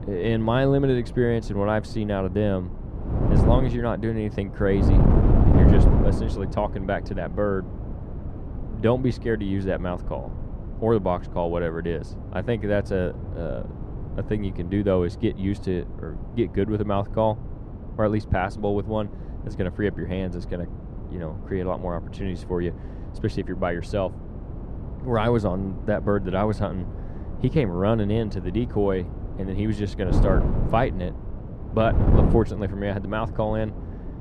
in my limited experience and what I've seen out of them, as long as you're not doing anything crazy and you're just essentially talking back to that bird, don't be scared to use that mouth call or the box call whatever it is. I think that's a a, a thing you can do though is get used to it or get good with a mouth call. Or at least passable with one. that's going to free up your hands. It's going to, you know, create a lot more opportunities for you, especially if you're by yourself. Where I was on that bird that I was hunting, he came running into the decoy, and then he was just going to start fighting it. But look, fortunately for me, I had the mouth call in,